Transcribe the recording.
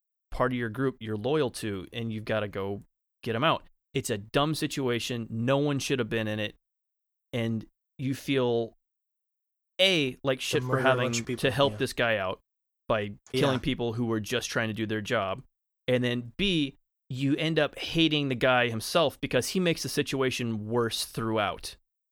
part of your group you're loyal to and you've got to go get him out. It's a dumb situation no one should have been in it and you feel a like shit for having to help yeah. this guy out by killing yeah. people who were just trying to do their job and then b you end up hating the guy himself because he makes the situation worse throughout,